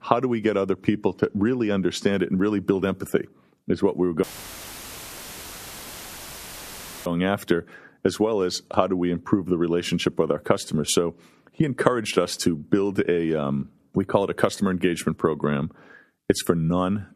How do we get other people to really understand it and really build empathy is what we were going after, as well as how do we improve the relationship with our customers so he encouraged us to build a, um, we call it a customer engagement program. it's for